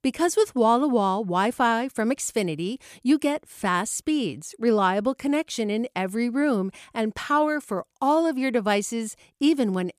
Because with wall to wall Wi Fi from Xfinity, you get fast speeds, reliable connection in every room, and power for all of your devices, even when